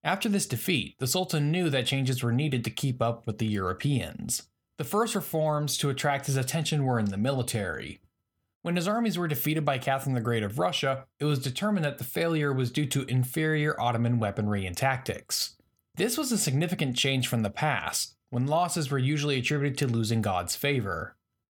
After this defeat, the sultan knew that changes were needed to keep up with the Europeans. The first reforms to attract his attention were in the military. When his armies were defeated by Catherine the Great of Russia, it was determined that the failure was due to inferior Ottoman weaponry and tactics. This was a significant change from the past. When losses were usually attributed to losing God's favor.